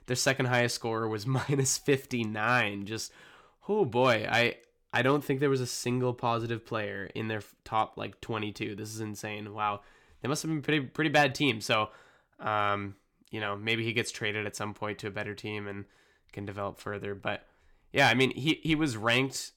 their second highest scorer was minus 59. Just, oh boy, I, I don't think there was a single positive player in their top like 22. This is insane. Wow, they must have been pretty, pretty bad team. So, um. You know, maybe he gets traded at some point to a better team and can develop further. But yeah, I mean, he, he was ranked